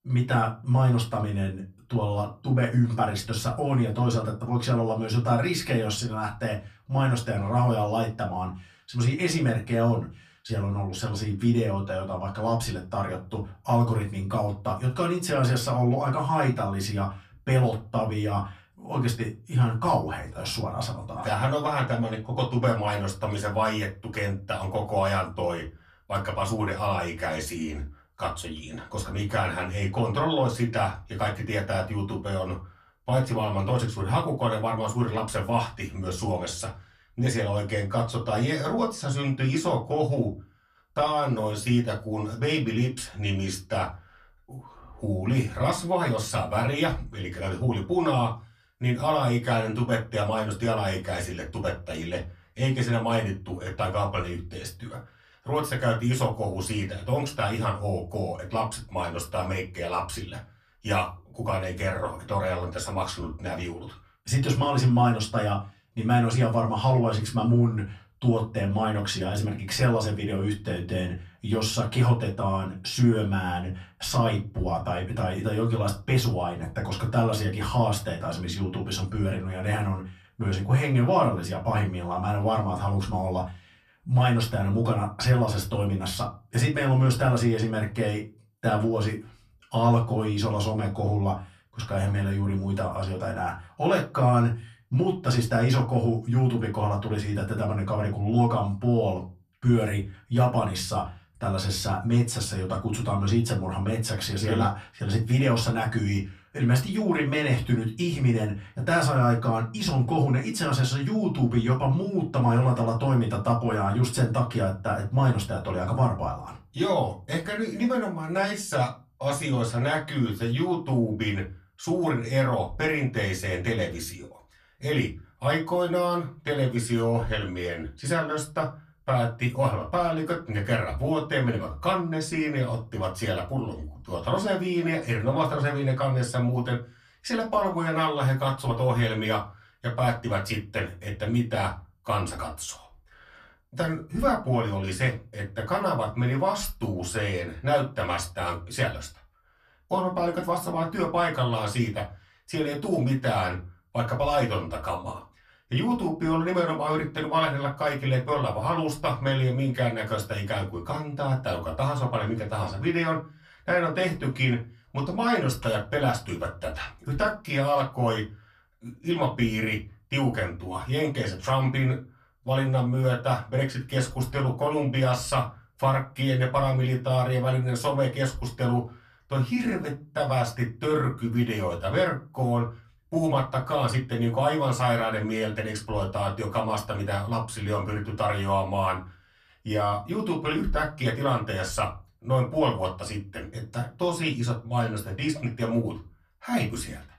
mitä mainostaminen tuolla tube-ympäristössä on ja toisaalta, että voiko siellä olla myös jotain riskejä, jos sinä lähtee mainostajan rahoja laittamaan. Sellaisia esimerkkejä on. Siellä on ollut sellaisia videoita, joita on vaikka lapsille tarjottu algoritmin kautta, jotka on itse asiassa ollut aika haitallisia, pelottavia – Oikeasti ihan kauheita, jos suoraan sanotaan. Hän on vähän tämmöinen koko tuben mainostamisen vaiettu kenttä on koko ajan toi vaikkapa suhde alaikäisiin katsojiin, koska mikään hän ei kontrolloi sitä ja kaikki tietää, että YouTube on paitsi maailman toiseksi suurin hakukone, varmaan suurin lapsen vahti myös Suomessa. Mitä siellä oikein katsotaan. Je, Ruotsissa syntyi iso kohu taannoin siitä, kun Baby Lips-nimistä huuli, rasvaa, jossa on väriä, eli käytet huuli punaa niin alaikäinen tubettaja mainosti alaikäisille tubettajille, eikä siinä mainittu, että on kaupallinen yhteistyö. Ruotsissa käytti iso kohu siitä, että onko tämä ihan ok, että lapset mainostaa meikkejä lapsille. Ja kukaan ei kerro, että Orealla on tässä maksanut nämä viulut. Sitten jos mä olisin mainostaja, niin mä en olisi ihan varma, haluaisinko mä mun tuotteen mainoksia esimerkiksi sellaisen videoyhteyteen, jossa kehotetaan syömään saippua tai, tai, tai jonkinlaista pesuainetta, koska tällaisiakin haasteita esimerkiksi YouTubissa on pyörinyt ja nehän on myös hengenvaarallisia pahimmillaan. Mä en ole varma, että haluanko mä olla mainostajana mukana sellaisessa toiminnassa. Ja sitten meillä on myös tällaisia esimerkkejä. Tämä vuosi alkoi isolla somekohulla koska eihän meillä juuri muita asioita enää olekaan. Mutta siis tämä iso kohu YouTuben kohdalla tuli siitä, että tämmöinen kaveri kuin Logan Paul pyöri Japanissa tällaisessa metsässä, jota kutsutaan myös itsemurhan metsäksi. Ja siellä, siellä sitten videossa näkyi ilmeisesti juuri menehtynyt ihminen. Ja tämä sai aikaan ison kohun. Ja itse asiassa YouTube jopa muuttamaan jollain tavalla toimintatapojaan just sen takia, että, että mainostajat oli aika varpaillaan. Joo, ehkä nimenomaan näissä asioissa näkyy se YouTuben – suurin ero perinteiseen televisioon. Eli aikoinaan televisio-ohjelmien sisällöstä päätti ohjelmapäälliköt, mikä kerran vuoteen meni vaikka kannesiin ja ottivat siellä pullon tuota roseviiniä, erinomaista roseviiniä kannessa muuten. Siellä palmujen alla he katsovat ohjelmia ja päättivät sitten, että mitä kansa katsoo. Tämän hyvä puoli oli se, että kanavat meni vastuuseen näyttämästään sisällöstä ohjelmapäälliköt vastaamaan työpaikallaan siitä. Siellä ei tule mitään vaikkapa laitonta kamaa. Ja YouTube on nimenomaan yrittänyt valehdella kaikille, että me ollaan vaan alusta. Meillä ei ole minkäännäköistä ikään kuin kantaa, että joka tahansa panee minkä tahansa videon. Näin on tehtykin, mutta mainostajat pelästyivät tätä. Yhtäkkiä alkoi ilmapiiri tiukentua. Jenkeisen Trumpin valinnan myötä, Brexit-keskustelu Kolumbiassa, Farkkien ja paramilitaarien välinen somekeskustelu, toi hirvettävästi törkyvideoita verkkoon, puhumattakaan sitten niin aivan sairaiden mielten eksploitaatiokamasta, kamasta, mitä lapsille on pyritty tarjoamaan. Ja YouTube oli yhtäkkiä tilanteessa noin puoli vuotta sitten, että tosi isot mainostajat, Disney ja muut, häipy sieltä.